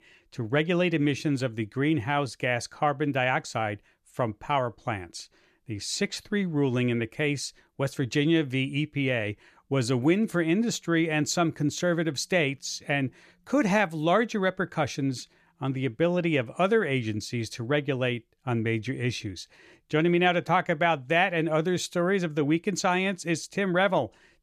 to regulate emissions of the greenhouse gas carbon dioxide from power plants. The 6 3 ruling in the case West Virginia v. EPA was a win for industry and some conservative states and could have larger repercussions. On the ability of other agencies to regulate on major issues. Joining me now to talk about that and other stories of the week in science is Tim Revel,